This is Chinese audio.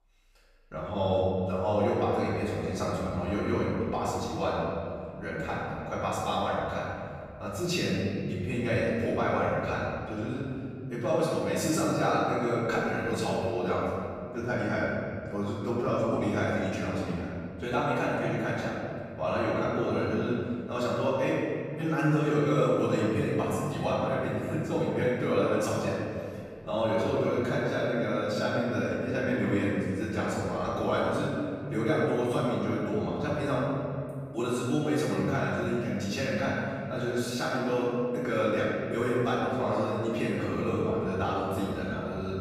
，然后然后又把这个影片重新上传，然后又又有了八十几万。人看,人看，那快八十八万人看啊！之前影片应该也是破百万人看了，就就是，也、欸、不知道为什么每次上架这个看的人都超多，这样子就太厉害了，我是都不知道是我厉害还是一居老师厉害。所以大家没看的可以去看一下。完了，有看过的人就是，那我想说，诶、欸，因为难得有一个我的影片有八十几万嘛，因为平時这种影片对我来说很少见。然后有时候我就会看一下那个下面的影片下面留言在讲什么嘛，那果然就是流量多，酸民就会多嘛。像平常。我的直播没什么人看啊，就是可能几千人看，那就是下面都那个两留言板都通常说是一片和乐嘛，就是大家都自己人啊，就是